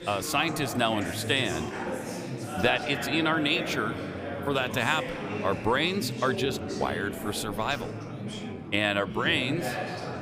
uh, scientists now understand that it's in our nature for that to happen. Our brains are just wired for survival, and our brains.